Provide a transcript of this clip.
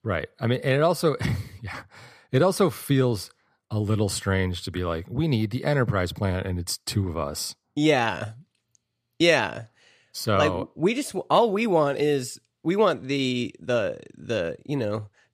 Right. I mean, and it also yeah. It also feels a little strange to be like. We need the enterprise plan, and it's two of us. Yeah, yeah. So like, we just all we want is we want the the the you know